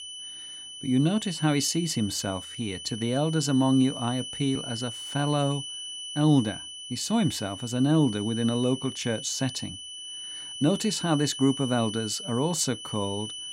But you notice how he sees himself here. To the elders among you, I appeal as a fellow elder. He saw himself as an elder within a local church setting. Notice how this group of elders are also called